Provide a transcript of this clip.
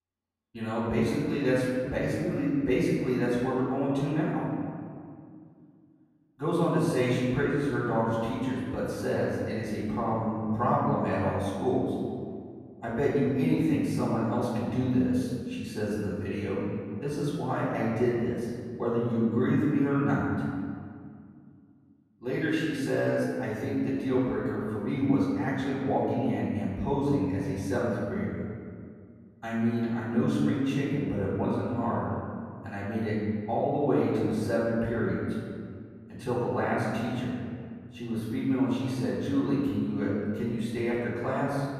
you know basically that's basically basically that's where we're going to now goes on to say she praises her daughter's teachers but says it is a problem, problem at all schools i bet you anything someone else can do this she says in the video this is why i did this whether you agree with me or not Later she says I think the deal breaker for me was actually walking in and posing as a 7th grader. I mean I'm no spring chicken but it wasn't hard and I made it all the way to 7 periods until the last teacher. She was female and she said Julie can you uh, can you stay after class